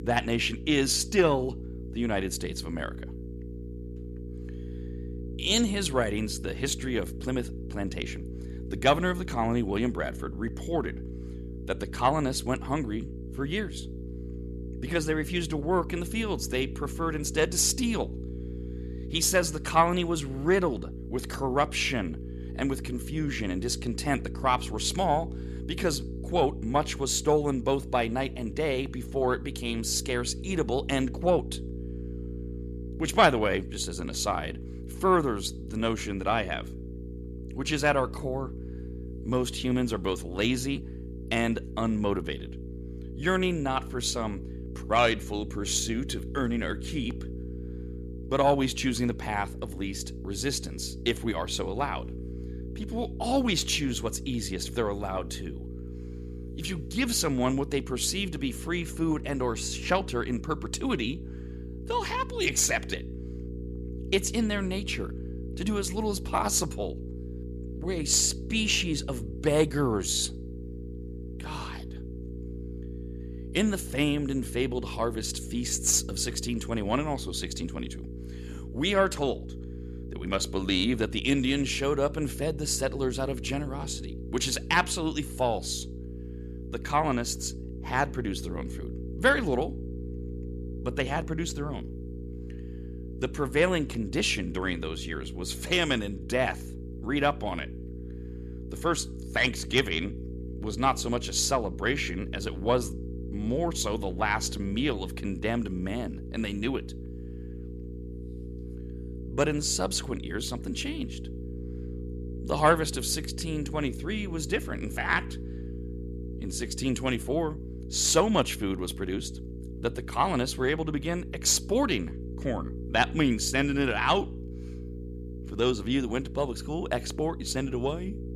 that nation is still the United States of America. In his writings, The History of Plymouth Plantation, the governor of the colony, William Bradford, reported that the colonists went hungry for years because they refused to work in the fields. They preferred instead to steal. He says the colony was riddled with corruption and with confusion and discontent. The crops were small because, quote, much was stolen both by night and day before it became scarce eatable, end quote. Which, by the way, just as an aside, furthers the notion that I have, which is at our core. Most humans are both lazy and unmotivated, yearning not for some prideful pursuit of earning or keep, but always choosing the path of least resistance if we are so allowed. People will always choose what's easiest if they're allowed to. If you give someone what they perceive to be free food and/or shelter in perpetuity, they'll happily accept it. It's in their nature to do as little as possible we're a species of beggars. god! in the famed and fabled harvest feasts of 1621 and also 1622, we are told that we must believe that the indians showed up and fed the settlers out of generosity, which is absolutely false. the colonists had produced their own food. very little, but they had produced their own. the prevailing condition during those years was famine and death. Read up on it. The first Thanksgiving was not so much a celebration as it was more so the last meal of condemned men, and they knew it. But in subsequent years, something changed. The harvest of 1623 was different. In fact, in 1624, so much food was produced that the colonists were able to begin exporting corn. That means sending it out. For those of you that went to public school, export, you send it away.